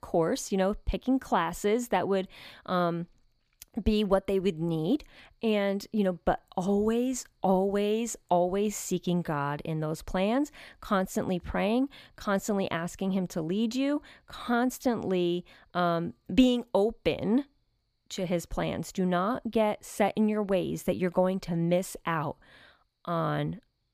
course you know picking classes that would um, be what they would need. And, you know, but always, always, always seeking God in those plans, constantly praying, constantly asking Him to lead you, constantly um, being open to His plans. Do not get set in your ways that you're going to miss out on